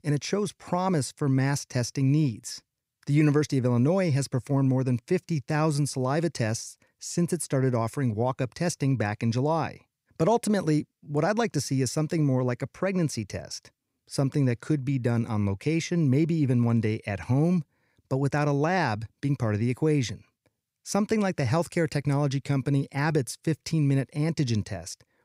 and it shows promise for mass testing needs. The University of Illinois has performed more than 50,000 saliva tests since it started offering walk up testing back in July. But ultimately, what I'd like to see is something more like a pregnancy test, something that could be done on location, maybe even one day at home, but without a lab being part of the equation. Something like the healthcare technology company Abbott's 15 minute antigen test,